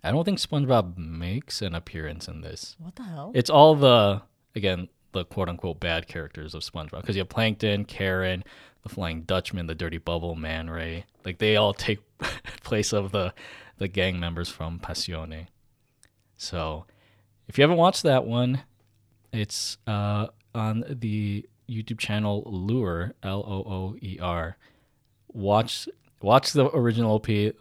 I don't think SpongeBob makes an appearance in this. What the hell? It's all the again the quote-unquote bad characters of SpongeBob because you have Plankton, Karen, the Flying Dutchman, the Dirty Bubble Man, Ray. Like they all take place of the the gang members from Passione. So if you haven't watched that one, it's uh, on the YouTube channel Lure L O O E R. Watch. Watch the original OP,